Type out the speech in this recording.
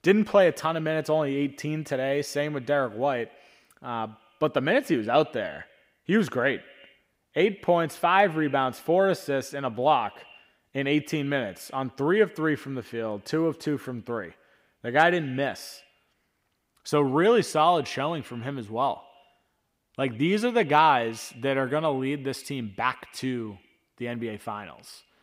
didn't play a ton of minutes, only 18 today. Same with Derek White. Uh, but the minutes he was out there, he was great. Eight points, five rebounds, four assists, and a block in 18 minutes on three of three from the field, two of two from three. The guy didn't miss. So, really solid showing from him as well. Like, these are the guys that are going to lead this team back to the NBA Finals.